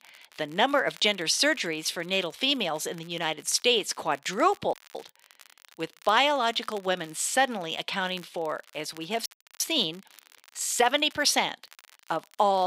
the number of gender surgeries for natal females in the United States quadrupled with biological women suddenly accounting for, as we have seen, 70% of